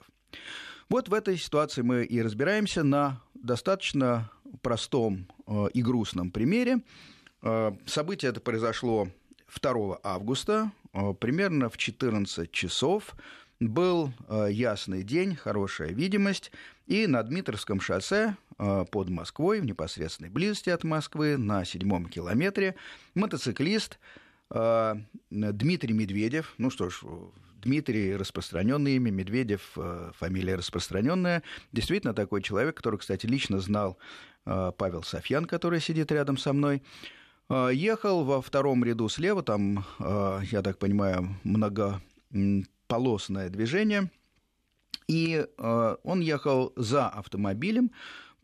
Вот в этой ситуации мы и разбираемся на достаточно простом и грустном примере. Событие это произошло 2 августа, примерно в 14 часов. Был ясный день, хорошая видимость, и на Дмитровском шоссе под Москвой, в непосредственной близости от Москвы, на седьмом километре, мотоциклист Дмитрий Медведев, ну что ж, Дмитрий распространенный имя, Медведев, фамилия распространенная. Действительно такой человек, который, кстати, лично знал Павел Софьян, который сидит рядом со мной. Ехал во втором ряду слева, там, я так понимаю, многополосное движение. И он ехал за автомобилем,